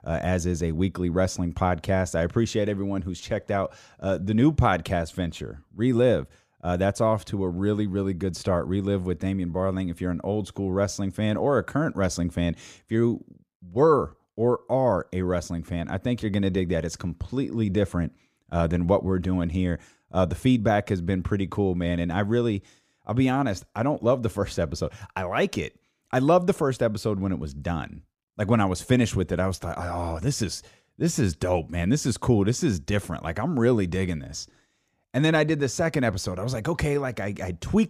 uh, as is a weekly wrestling podcast. I appreciate everyone who's checked out uh, the new podcast venture, Relive. Uh, that's off to a really, really good start. Relive with Damian Barling. If you're an old school wrestling fan or a current wrestling fan, if you were or are a wrestling fan, I think you're going to dig that. It's completely different uh, than what we're doing here. Uh, the feedback has been pretty cool, man. And I really I'll be honest, I don't love the first episode. I like it. I love the first episode when it was done. Like when I was finished with it, I was like, oh, this is this is dope, man. This is cool. This is different. Like I'm really digging this and then i did the second episode i was like okay like I, I